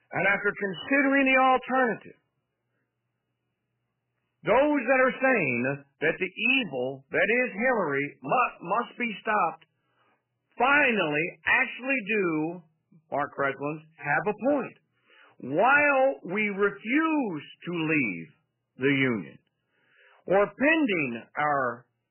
and after considering the alternative those that are saying that the evil that is Hillary mu- must be stopped. Finally, actually, do Mark Kreslans have a point? While we refuse to leave the union, or pending our